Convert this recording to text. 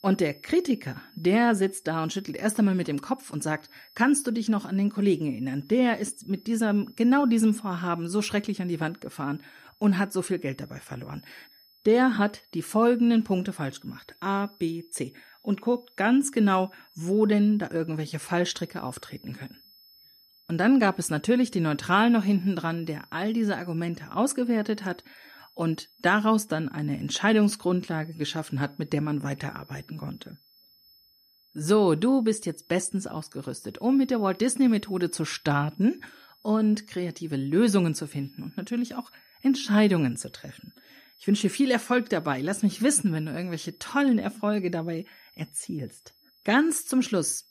Und der Kritiker, der sitzt da und schüttelt erst einmal mit dem Kopf und sagt, kannst du dich noch an den Kollegen erinnern? Der ist mit diesem, genau diesem Vorhaben so schrecklich an die Wand gefahren und hat so viel Geld dabei verloren. Der hat die folgenden Punkte falsch gemacht. A, B, C. Und guckt ganz genau, wo denn da irgendwelche Fallstricke auftreten können. Und dann gab es natürlich die Neutralen noch hinten dran, der all diese Argumente ausgewertet hat und daraus dann eine Entscheidungsgrundlage geschaffen hat, mit der man weiterarbeiten konnte. So, du bist jetzt bestens ausgerüstet, um mit der Walt Disney Methode zu starten und kreative Lösungen zu finden und natürlich auch Entscheidungen zu treffen. Ich wünsche dir viel Erfolg dabei. Lass mich wissen, wenn du irgendwelche tollen Erfolge dabei erzielst. Ganz zum Schluss